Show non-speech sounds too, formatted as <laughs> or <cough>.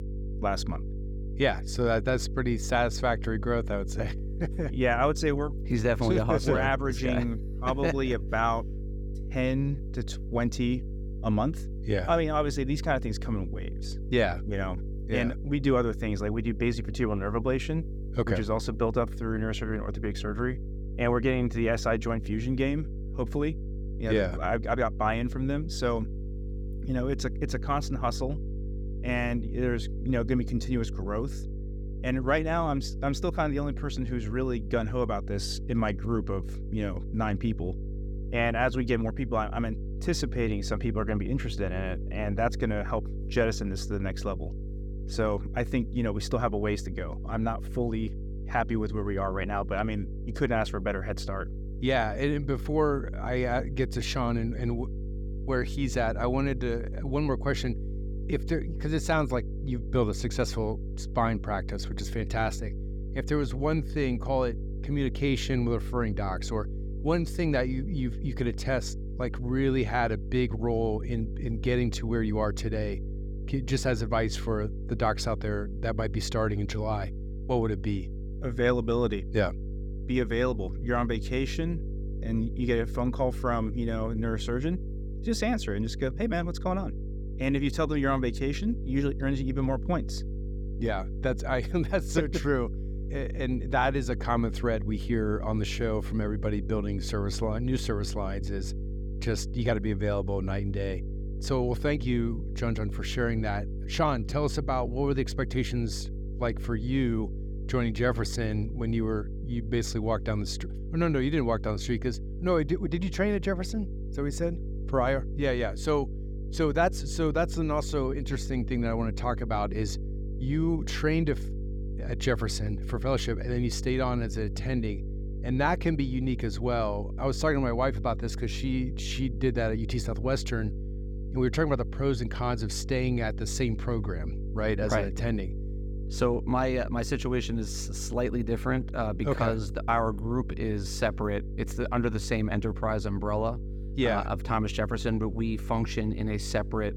last month. Yeah, so that, that's pretty satisfactory growth, I would say. <laughs> yeah, I would say we're he's definitely so a hustle. We're averaging <laughs> probably about ten to twenty a month. Yeah, I mean, obviously, these kind of things come in waves. Yeah, you know, yeah. and we do other things like we do basic peripheral nerve ablation, okay. which is also built up through neurosurgery and orthopedic surgery, and we're getting into the SI joint fusion game. Hopefully, you know, yeah, I've, I've got buy-in from them, so you know, it's a, it's a constant hustle. And there's, you know, going to be continuous growth. And right now, I'm I'm still kind of the only person who's really gun ho about this in my group of, you know, nine people. And as we get more people, I'm anticipating some people are going to be interested in it, and that's going to help jettison this to the next level. So I think, you know, we still have a ways to go. I'm not fully happy with where we are right now, but I mean, you couldn't ask for a better head start. Yeah, and before I get to Sean and, and where he's at, I wanted to one more question. If there because it sounds like you've built a successful spine practice which is fantastic if there was one thing call it communication with referring docs or one thing that you you' you could attest like really had a big role in in getting to where you are today just as advice for the docs out there that might be starting in July what would it be availability yeah be available you're on vacation and you get a phone call from you know a neurosurgeon just answer it and just go hey man what's going on and if you tell them you're on vacation, you usually earns you even more points, yeah, that's I that's so <laughs> true. and that is a common thread we hear on the show from everybody building service line new service lines is just you got to be available night and day. so well, thank you, John John, for sharing that. Sean, tell us about what were the expectations like for you joining Jefferson when you were you basically walked down the street? Oh no, no, you didn't walk down the street because no, I did, did you train at Jefferson? So we said prior? Yeah, yeah. so. So that's so that's an also interesting thing that I want to talk about is you trained a f- at Jefferson for fellowship and then you stayed on as an attending and that can be unique as well. I was talking to my wife about this because she she did that at UT Southwestern and we were talking about the pros and cons of staying at the same program right as right. an attending. So my uh, my situation is slightly different uh, because okay. the, our group is separate. It's the, under the same enterprise umbrella. Yeah. Uh, of Thomas Jefferson, but we function in a separate,